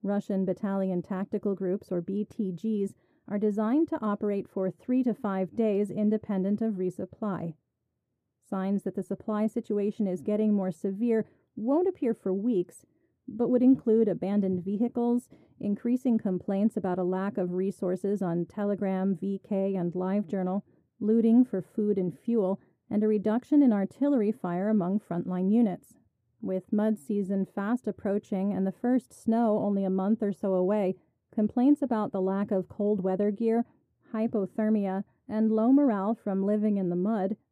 Russian battalion tactical groups or BTGs are designed to operate for three to five days independent of resupply. Signs that the supply situation is getting more severe won't appear for weeks. But would include abandoned vehicles, increasing complaints about a lack of resources on Telegram, VK, and LiveJournal, looting for food and fuel, and a reduction in artillery fire among frontline units. With mud season fast approaching and the first snow only a month or so away, complaints about the lack of cold weather gear, hypothermia, and low morale from living in the mud